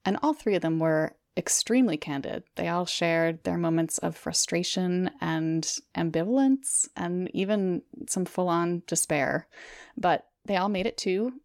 And all three of them were extremely candid. They all shared their moments of frustration and ambivalence and even some full on despair. But they all made it to